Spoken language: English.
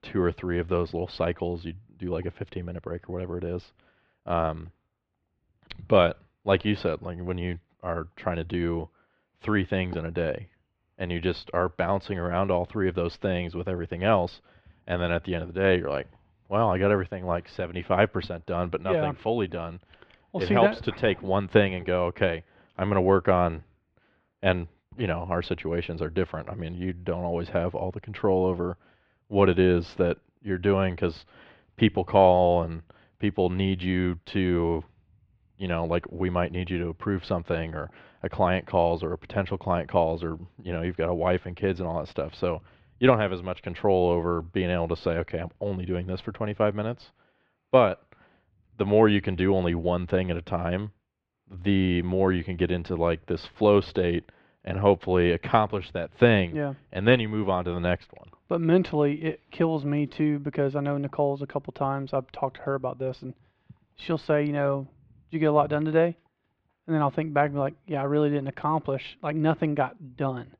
two or three of those little cycles, you do like a 15 minute break or whatever it is. Um but like you said like when you are trying to do three things in a day and you just are bouncing around all three of those things with everything else and then at the end of the day you're like well i got everything like 75% done but nothing yeah. fully done we'll it helps that. to take one thing and go okay i'm going to work on and you know our situations are different i mean you don't always have all the control over what it is that you're doing cuz people call and people need you to you know like we might need you to approve something or a client calls or a potential client calls or you know you've got a wife and kids and all that stuff so you don't have as much control over being able to say okay I'm only doing this for 25 minutes but the more you can do only one thing at a time the more you can get into like this flow state and hopefully accomplish that thing yeah. and then you move on to the next one but mentally it kills me too because I know Nicole's a couple times I've talked to her about this and she'll say you know you get a lot done today? And then I'll think back and be like, Yeah, I really didn't accomplish like nothing got done.